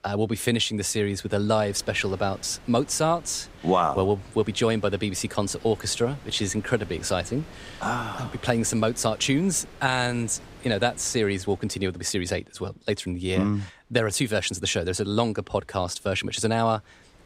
Uh, we'll be finishing the series with a live special about Mozart. Wow. Where well, we'll be joined by the BBC Concert Orchestra, which is incredibly exciting. I'll ah. uh, we'll be playing some Mozart tunes and. You know, that series will continue with be series eight as well later in the year. Mm. There are two versions of the show. There's a longer podcast version, which is an hour,